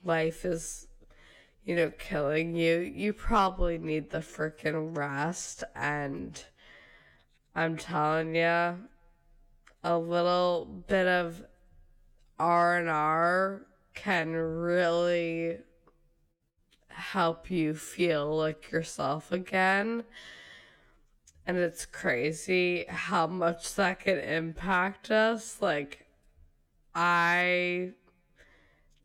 life is you know killing you you probably need the freaking rest and i'm telling you a little bit of R and R can really help you feel like yourself again. And it's crazy how much that can impact us. Like, I